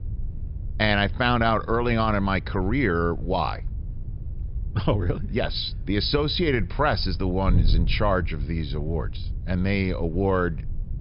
And I found out early on in my career why? Oh really? Yes. The Associated Press is the one who is in charge of these awards and they award